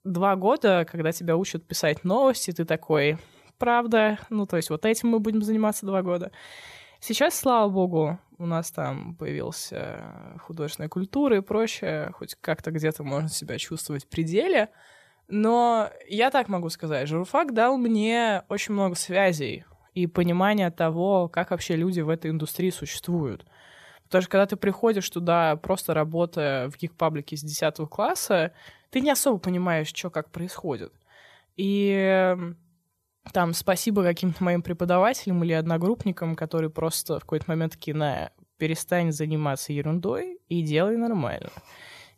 два года, когда тебя учат писать новости, ты такой, правда, ну то есть вот этим мы будем заниматься два года. Сейчас, слава богу, у нас там появилась художественная культура и прочее, хоть как-то где-то можно себя чувствовать в пределе, но я так могу сказать, журфак дал мне очень много связей и понимание того, как вообще люди в этой индустрии существуют. Потому что когда ты приходишь туда, просто работая в гик-паблике с 10 класса, ты не особо понимаешь, что как происходит. И там спасибо каким-то моим преподавателям или одногруппникам, которые просто в какой-то момент кино перестанет заниматься ерундой и делай нормально.